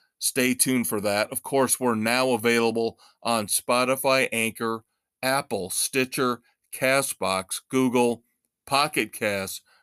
Stay tuned for that. Of course, we're now available on Spotify, Anchor, Apple, Stitcher, Castbox, Google, Pocket Cast.